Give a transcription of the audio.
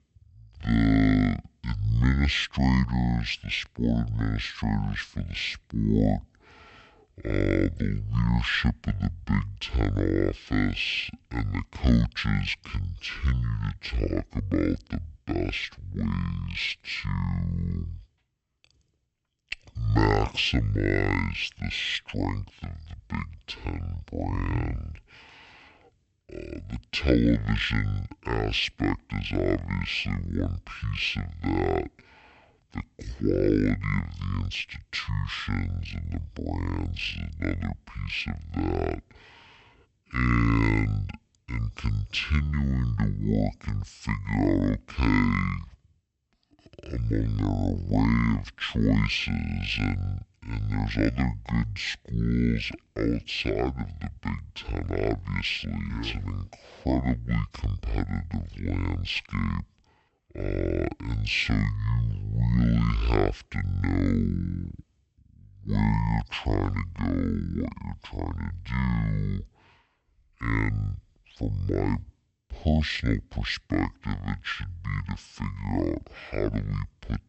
the administrators, the sport administrators for the sport. Uh, the leadership of the Big Ten office and the coaches continue to talk about the best ways to maximize the strength of the Big Ten brand. Mm-hmm. Uh, the television aspect is obviously one piece of that. The quality of the institutions and the brands is another piece of that. And in continuing to work and figure out, okay, among an array of choices, and, and there's other good schools outside of the Big Ten, obviously. Yeah. It's an incredibly competitive landscape. Uh, and so you really have to know where you're trying to go, what you're trying to do, and from my personal perspective, it should be to figure out how do we put